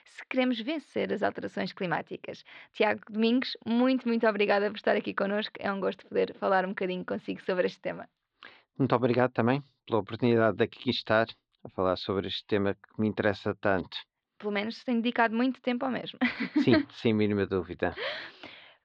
se queremos vencer as alterações climáticas. Tiago Domingos, muito, muito obrigada por estar aqui connosco. É um gosto de poder... Falar um bocadinho consigo sobre este tema. Muito obrigado também pela oportunidade de aqui estar a falar sobre este tema que me interessa tanto. Pelo menos tem dedicado muito tempo ao mesmo. Sim, sem mínima dúvida.